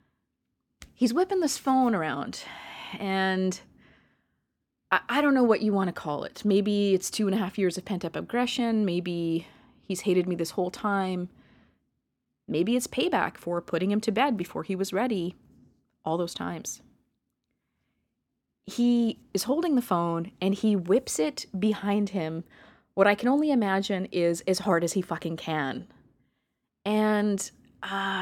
He's whipping this phone around And... I don't know what you want to call it. Maybe it's two and a half years of pent up aggression. Maybe he's hated me this whole time. Maybe it's payback for putting him to bed before he was ready. All those times. He is holding the phone and he whips it behind him. What I can only imagine is as hard as he fucking can. And uh,